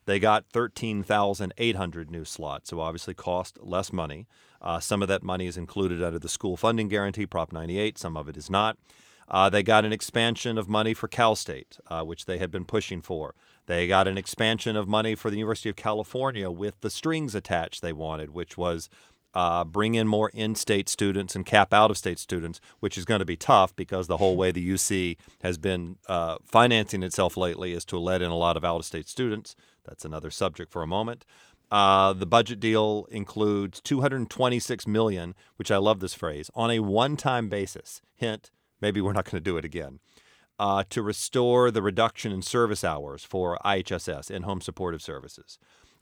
They got thirteen thousand eight hundred new slots. So obviously, cost less money. Uh, some of that money is included under the school funding guarantee, Prop. Ninety-eight. Some of it is not. Uh, they got an expansion of money for Cal State, uh, which they had been pushing for. They got an expansion of money for the University of California with the strings attached they wanted, which was uh, bring in more in-state students and cap out-of-state students, which is going to be tough because the whole way the UC has been uh, financing itself lately is to let in a lot of out-of- state students. That's another subject for a moment. Uh, the budget deal includes 226 million, which I love this phrase, on a one-time basis hint. Maybe we're not going to do it again, uh, to restore the reduction in service hours for IHSS, in home supportive services.